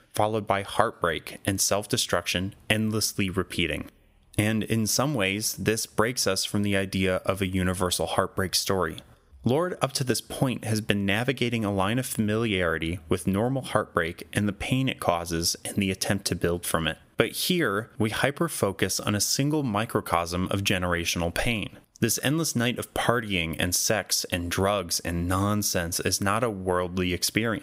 followed by heartbreak and self destruction, endlessly repeating. And in some ways, this breaks us from the idea of a universal heartbreak story. Lord, up to this point, has been navigating a line of familiarity with normal heartbreak and the pain it causes and the attempt to build from it. But here, we hyper focus on a single microcosm of generational pain. This endless night of partying and sex and drugs and nonsense is not a worldly